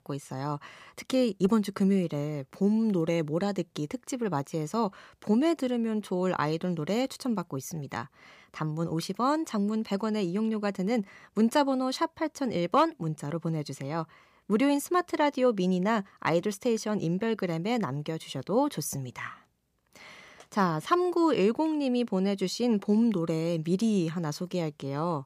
있어요. 특히 이번 주 금요일에 봄 노래 몰아듣기 특집을 맞이해서 봄에 들으면 좋을 아이돌 노래 추천받고 있습니다. 단문 50원, 장문 100원의 이용료가 드는 문자번호 샵 8001번 문자로 보내주세요. 무료인 스마트라디오 미니나 아이돌 스테이션 인별그램에 남겨주셔도 좋습니다. 자, 3910님이 보내주신 봄 노래 미리 하나 소개할게요.